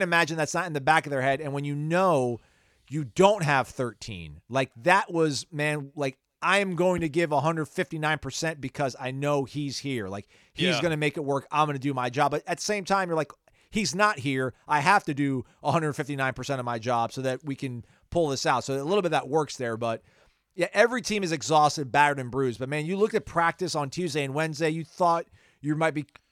imagine that's not in the back of their head. And when you know, you don't have 13. Like that was man. Like I am going to give 159 percent because I know he's here. Like he's yeah. going to make it work. I'm going to do my job. But at the same time, you're like, he's not here. I have to do 159 percent of my job so that we can pull this out. So a little bit of that works there, but yeah every team is exhausted battered and bruised but man you looked at practice on tuesday and wednesday you thought you might be